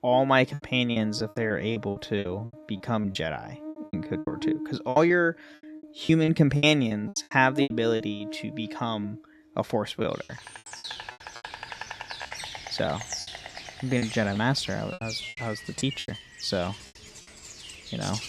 all my companions, if they're able to, become Jedi in Kotor 2, Because all your human companions have the ability to become a force wielder. So, being a Jedi Master, I was I was the teacher. So, you know,